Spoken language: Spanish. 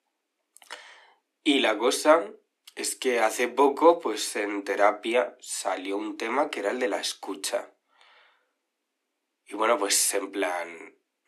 Y la cosa es que hace poco, pues en terapia, salió un tema que era el de la escucha. Y bueno, pues en plan,